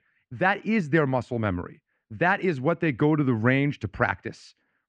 That is their muscle memory that is what they go to the range to practice